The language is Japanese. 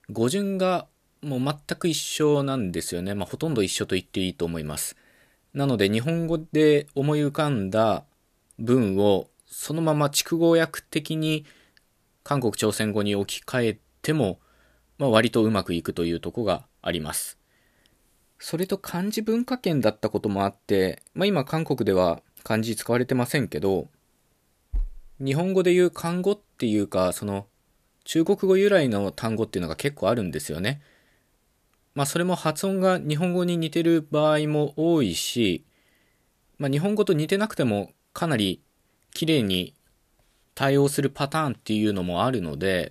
語順がもう全く一緒なんんですすよね、まあ、ほとととど一緒と言っていいと思い思ますなので日本語で思い浮かんだ文をそのまま筑後訳的に韓国朝鮮語に置き換えても、まあ、割とうまくいくというところがありますそれと漢字文化圏だったこともあって、まあ、今韓国では漢字使われてませんけど日本語で言う漢語っていうかその中国語由来の単語っていうのが結構あるんですよね。まあ、それも発音が日本語に似てる場合も多いし、まあ、日本語と似てなくてもかなりきれいに対応するパターンっていうのもあるので